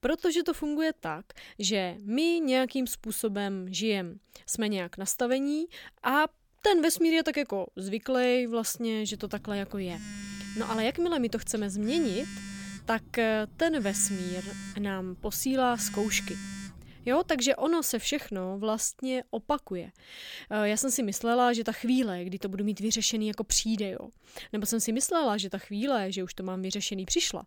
Protože to funguje tak, že my nějakým způsobem žijeme, jsme nějak nastavení a ten vesmír je tak jako zvyklý, vlastně, že to takhle jako je. No ale jakmile my to chceme změnit, tak ten vesmír nám posílá zkoušky. Jo, takže ono se všechno vlastně opakuje. Já jsem si myslela, že ta chvíle, kdy to budu mít vyřešený, jako přijde, jo. Nebo jsem si myslela, že ta chvíle, že už to mám vyřešený, přišla.